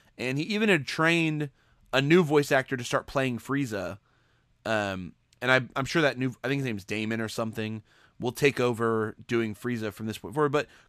And he even had trained a new voice actor to start playing Frieza. Um, and I, I'm sure that new, I think his name's Damon or something. Will take over doing Frieza from this point forward. But